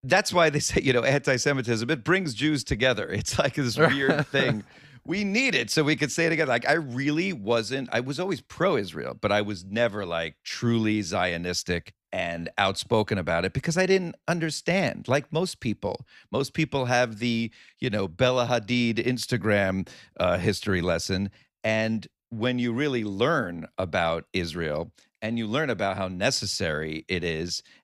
That's why they say, you know, anti Semitism, it brings Jews together. It's like this weird thing. We need it so we could say it again. Like, I really wasn't, I was always pro Israel, but I was never like truly Zionistic and outspoken about it because I didn't understand. Like, most people, most people have the, you know, Bella Hadid Instagram uh, history lesson. And when you really learn about Israel and you learn about how necessary it is